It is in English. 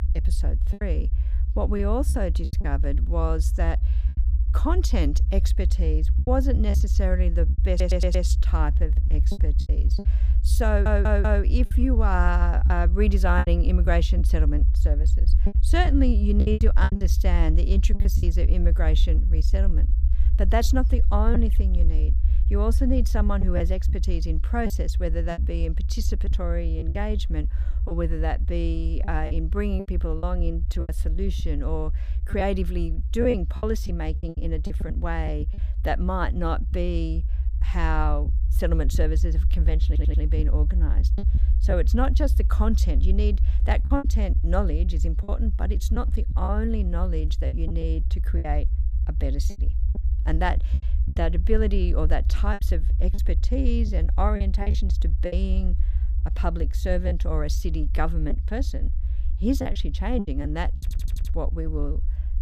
episode 3 what we also discovered was that Content expertise wasn't necessarily the best type of expertise. So, if you are uh, redesigning immigration settlement services, certainly you need to understand the intricacies of immigration resettlement. But that's not the only thing you need. You also need someone who has expertise in process, whether that be in participatory engagement or whether that be uh, in bringing people along into a solution or creatively doing policy making in a different way that might not be how settlement services have conventionally been organised. So it's not just the content. You need that content knowledge is important, but it's not the only knowledge that you need to create a better city. And that, that ability or that types of expertise and orientations to being a public servant or a city government person is actually changing. And that's what we will,